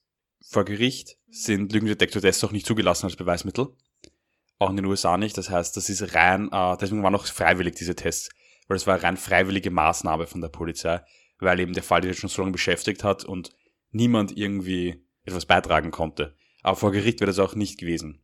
vor Gericht sind detektor tests auch nicht zugelassen als Beweismittel. Auch in den USA nicht. Das heißt, das ist rein, uh, deswegen waren auch freiwillig diese Tests, weil es war eine rein freiwillige Maßnahme von der Polizei. Weil eben der Fall, dich ja schon so lange beschäftigt hat und niemand irgendwie etwas beitragen konnte. Aber vor Gericht wäre das auch nicht gewesen.